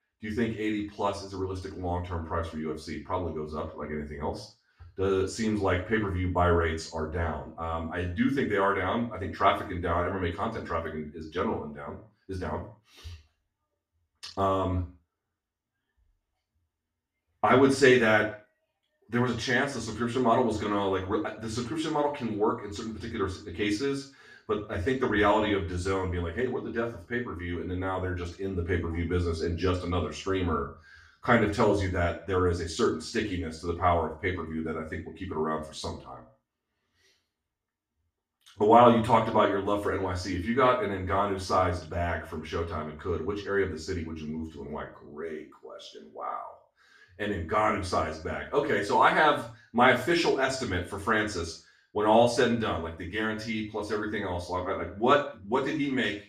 Do you think 80 plus is a realistic long-term price for UFC? Probably goes up like anything else? It seems like pay-per-view buy rates are down. Um, I do think they are down. I think traffic and down MMA content traffic and is general and down is down. Um, I would say that there was a chance the subscription model was going to like re- the subscription model can work in certain particular cases, but I think the reality of DAZN being like, hey, we're the death of pay-per-view, and then now they're just in the pay-per-view business and just another streamer kind of tells you that there is a certain stickiness to the power of pay-per-view that i think will keep it around for some time but while you talked about your love for nyc if you got an nganu sized bag from showtime and could which area of the city would you move to and why great question wow an Nganu sized bag okay so i have my official estimate for francis when all said and done like the guarantee plus everything else like what what did he make